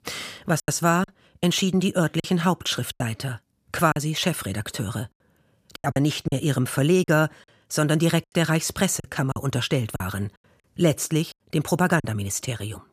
Was das war, entschieden die örtlichen Hauptschriftleiter, quasi Chefredakteure, die aber nicht mehr ihrem Verleger, sondern direkt der Reichspressekammer unterstellt waren. Letztlich dem Propagandaministerium.